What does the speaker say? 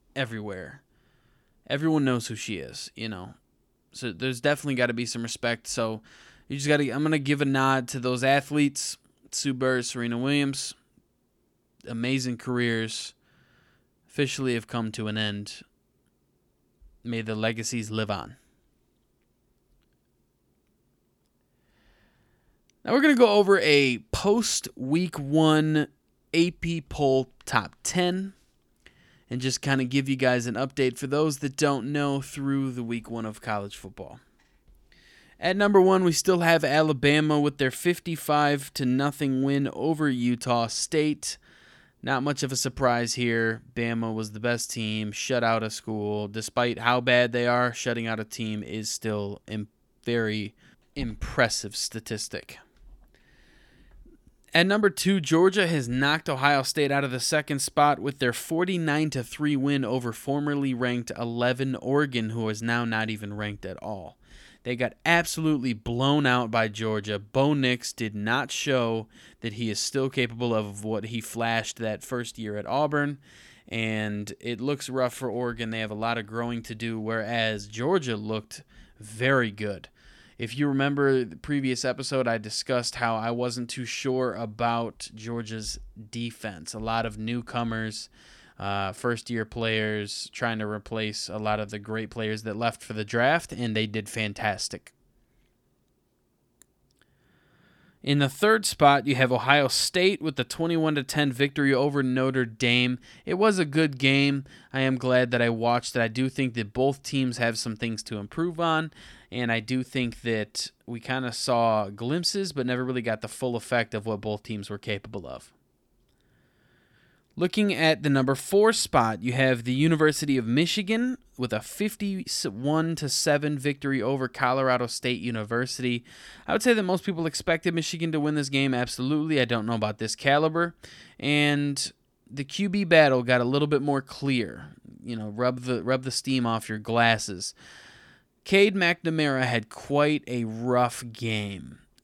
everywhere. Everyone knows who she is, you know. So there's definitely gotta be some respect. So you just gotta I'm gonna give a nod to those athletes, Sue Burr, Serena Williams. Amazing careers officially have come to an end. May the legacies live on. Now, we're going to go over a post week one AP poll top 10 and just kind of give you guys an update for those that don't know through the week one of college football. At number one, we still have Alabama with their 55 to nothing win over Utah State. Not much of a surprise here. Bama was the best team, shut out of school. Despite how bad they are, shutting out a team is still a very impressive statistic. At number two, Georgia has knocked Ohio State out of the second spot with their 49 3 win over formerly ranked 11 Oregon, who is now not even ranked at all. They got absolutely blown out by Georgia. Bo Nix did not show that he is still capable of what he flashed that first year at Auburn. And it looks rough for Oregon. They have a lot of growing to do, whereas Georgia looked very good. If you remember the previous episode, I discussed how I wasn't too sure about Georgia's defense. A lot of newcomers, uh, first year players, trying to replace a lot of the great players that left for the draft, and they did fantastic. In the third spot, you have Ohio State with the 21 10 victory over Notre Dame. It was a good game. I am glad that I watched it. I do think that both teams have some things to improve on and i do think that we kind of saw glimpses but never really got the full effect of what both teams were capable of looking at the number four spot you have the university of michigan with a 51 to 7 victory over colorado state university i would say that most people expected michigan to win this game absolutely i don't know about this caliber and the qb battle got a little bit more clear you know rub the, rub the steam off your glasses Cade McNamara had quite a rough game,